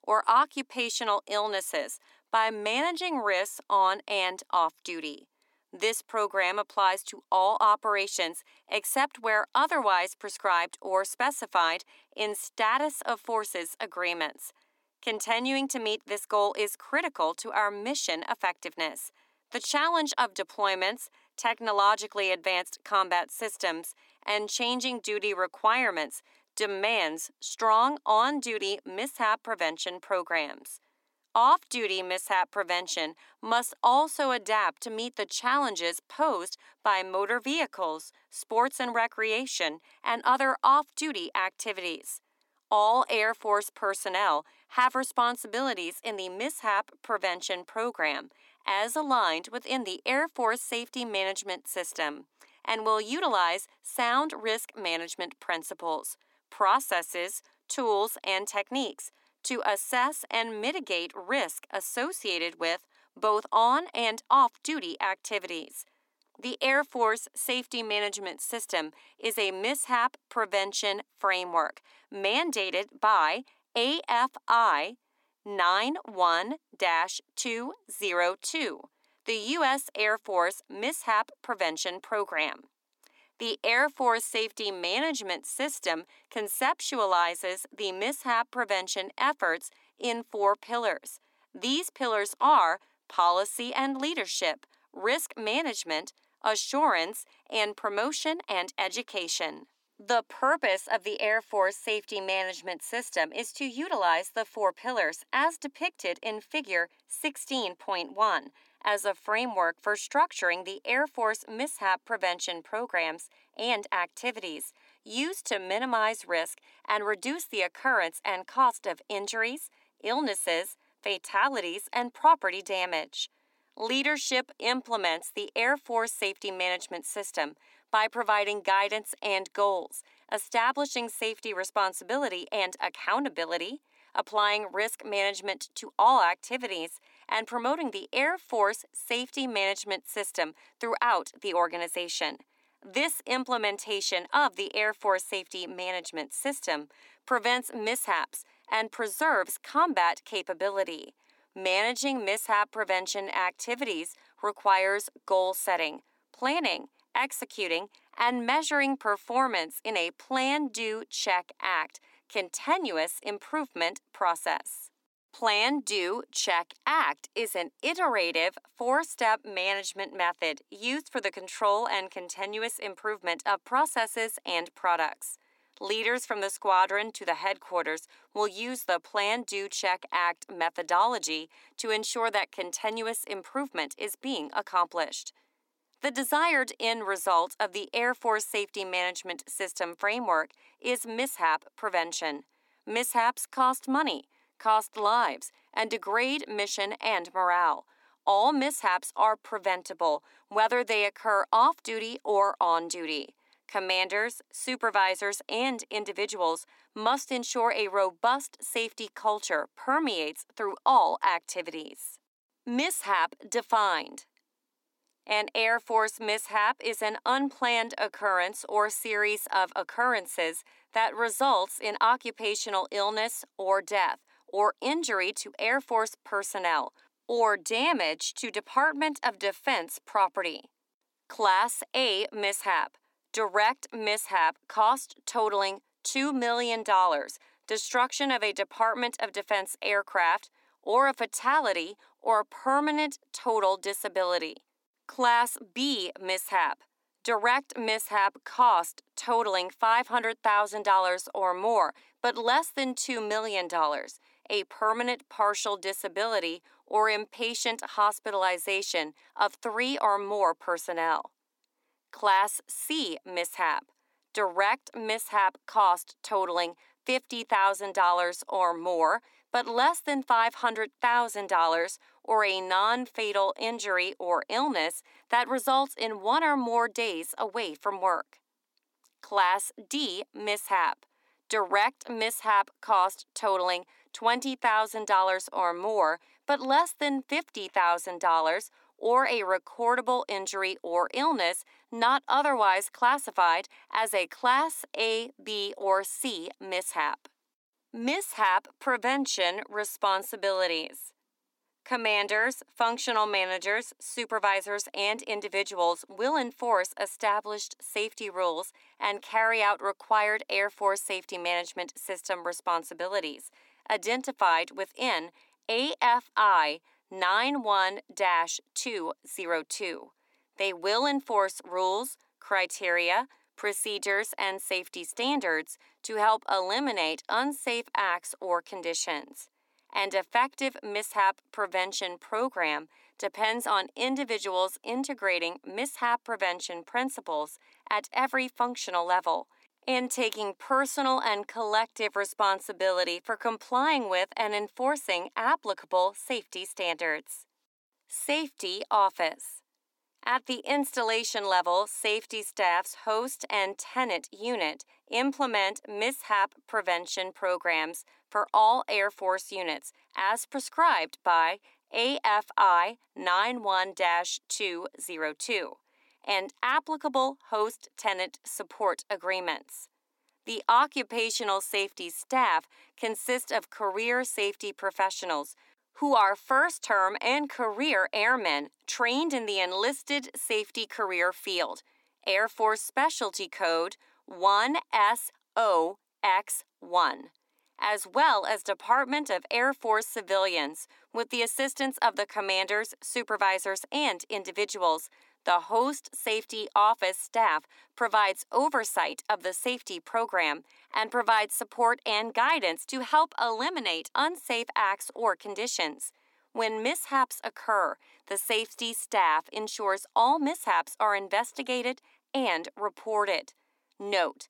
or occupational illnesses by managing risks on and off duty. This program applies to all operations except where otherwise prescribed or specified in status of forces agreements. Continuing to meet this goal is critical to our mission effectiveness. The challenge of deployments, technologically advanced combat systems, and changing duty requirements demands strong on duty mishap prevention programs. Off duty mishap prevention must also adapt to meet the challenges posed by motor vehicles, sports and recreation, and other off duty activities. All Air Force personnel have responsibilities in the Mishap Prevention Program as aligned within the Air Force Safety Management System and will utilize sound risk management principles, processes, tools, and techniques. To assess and mitigate risk associated with both on and off duty activities. The Air Force Safety Management System is a mishap prevention framework mandated by AFI 91 202, the U.S. Air Force Mishap Prevention Program. The Air Force Safety Management System conceptualizes the mishap prevention efforts in four pillars. These pillars are policy and leadership, risk management, assurance, and promotion and education. The purpose of the Air Force Safety Management System is to utilize the four pillars as depicted in Figure 16.1. As a framework for structuring the Air Force mishap prevention programs and activities used to minimize risk and reduce the occurrence and cost of injuries, illnesses, fatalities, and property damage. Leadership implements the Air Force Safety Management System by providing guidance and goals, establishing safety responsibility and accountability. Applying risk management to all activities, and promoting the Air Force Safety Management System throughout the organization. This implementation of the Air Force Safety Management System prevents mishaps and preserves combat capability. Managing mishap prevention activities requires goal setting, planning, executing, and measuring performance in a plan, do, check, act. Continuous improvement process. Plan Do Check Act is an iterative, four step management method used for the control and continuous improvement of processes and products. Leaders from the squadron to the headquarters will use the Plan Do Check Act methodology to ensure that continuous improvement is being accomplished. The desired end result of the Air Force Safety Management System framework is mishap prevention. Mishaps cost money, cost lives, and degrade mission and morale. All mishaps are preventable, whether they occur off duty or on duty. Commanders, supervisors, and individuals must ensure a robust safety culture permeates through all activities. Mishap Defined. An Air Force mishap is an unplanned occurrence or series of occurrences that results in occupational illness or death, or injury to Air Force personnel, or damage to Department of Defense property. Class A mishap. Direct mishap cost totaling $2 million, destruction of a Department of Defense aircraft, or a fatality or permanent total disability. Class B mishap. Direct mishap cost totaling $500,000 or more, but less than $2 million. A permanent partial disability or inpatient hospitalization of three or more personnel. Class C mishap. Direct mishap cost totaling $50,000 or more. But less than $500,000 or a non fatal injury or illness that results in one or more days away from work. Class D mishap. Direct mishap cost totaling $20,000 or more, but less than $50,000 or a recordable injury or illness not otherwise classified as a Class A, B, or C mishap. Mishap Prevention Responsibilities. Commanders, functional managers, supervisors, and individuals will enforce established safety rules and carry out required Air Force Safety Management System responsibilities identified within AFI 91 202. They will enforce rules, criteria, procedures and safety standards to help eliminate unsafe acts or conditions and effective mishap prevention program depends on individuals integrating mishap prevention principles at every functional level and taking personal and collective responsibility for complying with and enforcing applicable safety standards safety office at the installation level, safety staff's host and tenant unit implement mishap prevention programs for all Air Force units as prescribed by AFI 91 202 and applicable host tenant support agreements. The occupational safety staff consist of career safety professionals. Who are first term and career airmen trained in the enlisted safety career field, Air Force Specialty Code 1SOX1, as well as Department of Air Force civilians, with the assistance of the commanders, supervisors, and individuals. The host safety office staff provides oversight of the safety program and provides support and guidance to help eliminate unsafe acts or conditions. When mishaps occur, the safety staff ensures all mishaps are investigated and reported. Note: